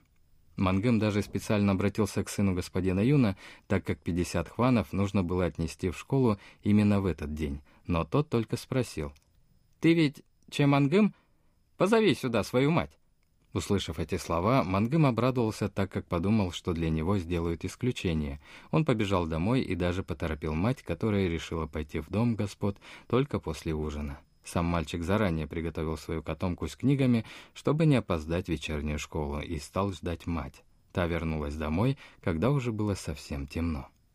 Мангым даже специально обратился к сыну господина Юна, так как 50 хванов нужно было отнести в школу именно в этот день, но тот только спросил, «Ты ведь чем Мангым? Позови сюда свою мать!» Услышав эти слова, Мангым обрадовался, так как подумал, что для него сделают исключение. Он побежал домой и даже поторопил мать, которая решила пойти в дом господ только после ужина. Сам мальчик заранее приготовил свою котомку с книгами, чтобы не опоздать вечернюю школу, и стал ждать мать. Та вернулась домой, когда уже было совсем темно.